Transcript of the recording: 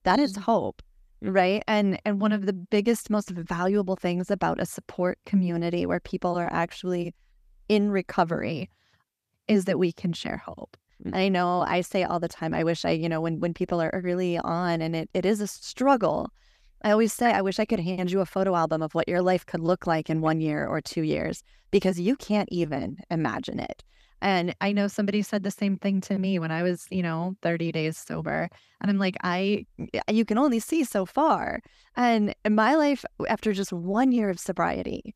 That is hope, mm-hmm. right? And and one of the biggest, most valuable things about a support community where people are actually in recovery is that we can share hope. Mm-hmm. I know I say all the time, I wish I you know when when people are early on and it it is a struggle. I always say I wish I could hand you a photo album of what your life could look like in 1 year or 2 years because you can't even imagine it. And I know somebody said the same thing to me when I was, you know, 30 days sober and I'm like I you can only see so far. And in my life after just 1 year of sobriety